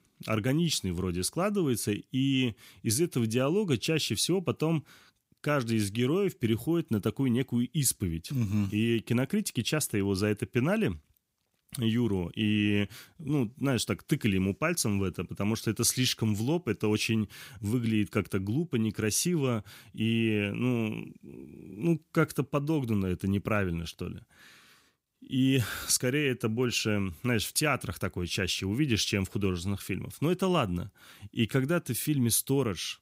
Органичный вроде складывается И из этого диалога чаще всего потом каждый из героев переходит на такую некую исповедь угу. И кинокритики часто его за это пинали, Юру И, ну, знаешь, так тыкали ему пальцем в это Потому что это слишком в лоб, это очень выглядит как-то глупо, некрасиво И, ну, ну как-то подогнано это неправильно, что ли и скорее это больше, знаешь, в театрах такое чаще увидишь, чем в художественных фильмах. Но это ладно. И когда ты в фильме Сторож